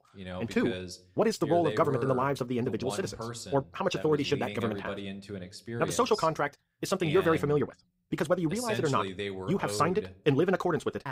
And two, what is the role of government in the lives of the individual citizens? Or how much authority should that government have? Now, the social contract is something you're very familiar with because whether you realize it or not, you have signed it and live in accordance with it